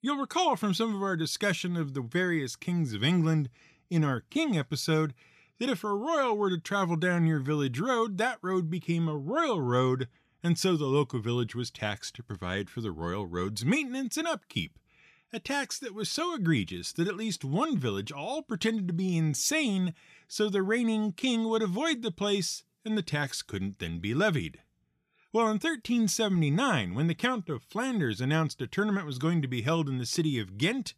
You'll recall from some of our discussion of the various kings of England in our King episode that if a royal were to travel down your village road, that road became a royal road. And so the local village was taxed to provide for the royal road's maintenance and upkeep. A tax that was so egregious that at least one village all pretended to be insane, so the reigning king would avoid the place and the tax couldn't then be levied. Well, in 1379, when the Count of Flanders announced a tournament was going to be held in the city of Ghent,